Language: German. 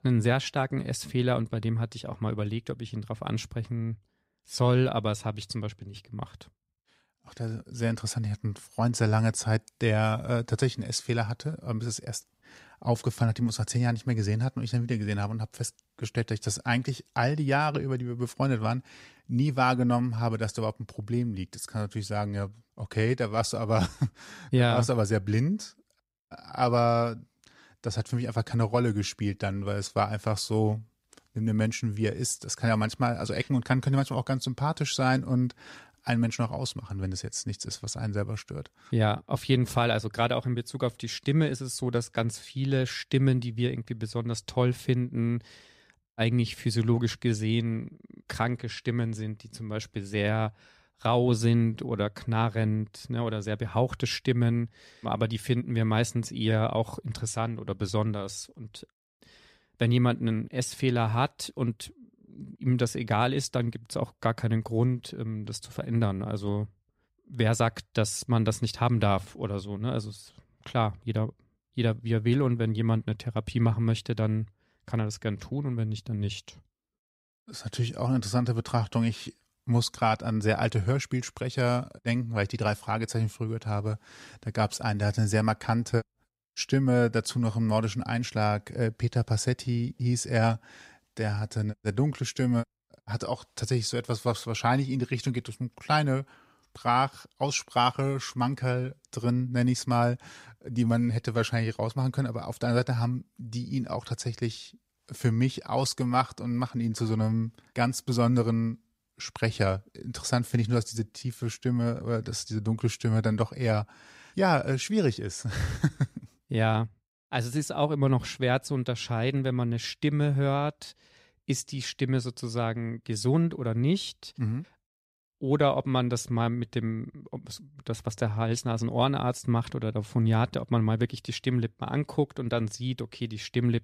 einen sehr starken Essfehler und bei dem hatte ich auch mal überlegt, ob ich ihn darauf ansprechen soll, aber das habe ich zum Beispiel nicht gemacht. Auch der sehr interessant. Ich hatte einen Freund sehr lange Zeit, der äh, tatsächlich einen Essfehler hatte, bis es erst aufgefallen hat, die uns vor zehn Jahren nicht mehr gesehen hatten und ich dann wieder gesehen habe und habe festgestellt, dass ich das eigentlich all die Jahre, über die wir befreundet waren, nie wahrgenommen habe, dass da überhaupt ein Problem liegt. Das kann natürlich sagen, ja, okay, da warst du aber, ja, warst du aber sehr blind. Aber das hat für mich einfach keine Rolle gespielt dann, weil es war einfach so, neben dem Menschen, wie er ist, das kann ja manchmal, also Ecken und kann, könnte manchmal auch ganz sympathisch sein und einen Menschen auch ausmachen, wenn es jetzt nichts ist, was einen selber stört. Ja, auf jeden Fall. Also gerade auch in Bezug auf die Stimme ist es so, dass ganz viele Stimmen, die wir irgendwie besonders toll finden, eigentlich physiologisch gesehen kranke Stimmen sind, die zum Beispiel sehr rau sind oder knarrend ne, oder sehr behauchte Stimmen. Aber die finden wir meistens eher auch interessant oder besonders. Und wenn jemand einen Essfehler hat und ihm das egal ist, dann gibt es auch gar keinen Grund, das zu verändern. Also wer sagt, dass man das nicht haben darf oder so. Ne? Also klar, jeder, jeder wie er will und wenn jemand eine Therapie machen möchte, dann kann er das gern tun und wenn nicht, dann nicht. Das ist natürlich auch eine interessante Betrachtung. Ich muss gerade an sehr alte Hörspielsprecher denken, weil ich die drei Fragezeichen gehört habe. Da gab es einen, der hat eine sehr markante Stimme, dazu noch im nordischen Einschlag. Peter Passetti hieß er. Der hatte eine sehr dunkle Stimme, hat auch tatsächlich so etwas, was wahrscheinlich in die Richtung geht, durch eine kleine Aussprache, Schmankerl drin, nenn ich es mal, die man hätte wahrscheinlich rausmachen können. Aber auf der anderen Seite haben die ihn auch tatsächlich für mich ausgemacht und machen ihn zu so einem ganz besonderen Sprecher. Interessant finde ich nur, dass diese tiefe Stimme dass diese dunkle Stimme dann doch eher, ja, schwierig ist. Ja. Also, es ist auch immer noch schwer zu unterscheiden, wenn man eine Stimme hört, ist die Stimme sozusagen gesund oder nicht? Mhm. Oder ob man das mal mit dem, ob das, was der Hals-Nasen-Ohrenarzt macht oder der Funiate, ob man mal wirklich die Stimmlippen anguckt und dann sieht, okay, die